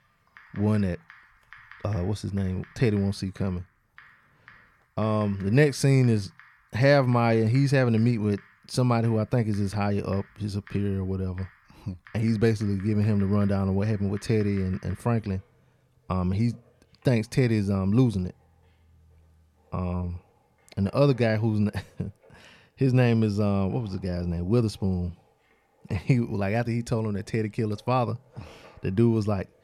One that uh what's his name? Teddy won't see coming. Um, the next scene is have Maya. he's having to meet with somebody who I think is his higher up, his superior or whatever. And he's basically giving him the rundown of what happened with Teddy and, and Franklin. Um he thinks Teddy's um losing it. Um, and the other guy who's his name is um, uh, what was the guy's name? Witherspoon. And he like after he told him that Teddy killed his father, the dude was like,